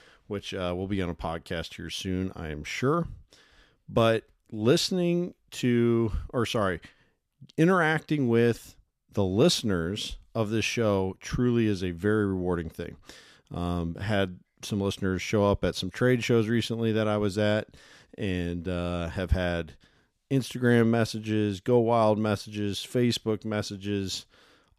which uh, we'll be on a podcast here soon, I am sure, but. Listening to or sorry, interacting with the listeners of this show truly is a very rewarding thing. Um, had some listeners show up at some trade shows recently that I was at, and uh, have had Instagram messages, go wild messages, Facebook messages,